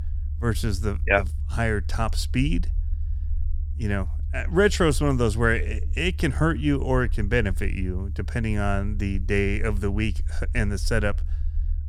versus the, yeah. the higher top speed, you know, retro is one of those where it, it can hurt you or it can benefit you depending on the day of the week and the setup